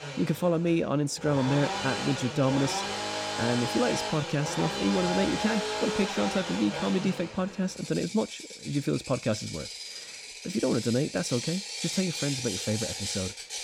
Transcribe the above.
You can follow me on Instagram. I'm there at Winterdominus. And if you like this podcast enough, and you want to donate, you can go to Patreon, type in the Comedy Defect Podcast, and donate as much as you feel this podcast is worth. But if you don't want to donate, that's okay. Just tell your friends about your favorite episode. It